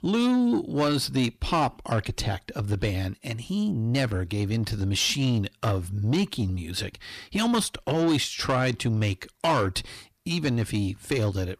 Lou was the pop architect of the band, and he never gave into the machine of making music. He almost always tried to make art, even if he failed at it